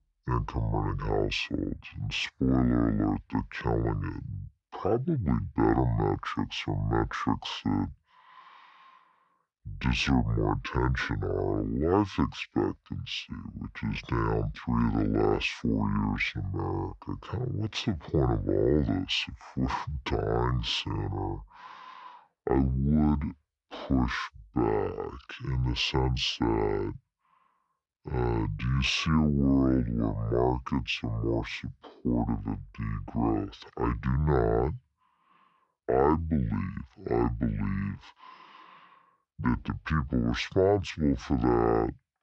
income earning households. And spoiler alert, they're killing it. And probably better metrics are metrics that deserve more attention our life expectancy which is down three of the last four years in america kind of what's the point of all of this if we're dying sooner i would push back in the sense that uh, do you see a world where markets are more supportive of degrowth i do not i believe i believe that the people responsible for that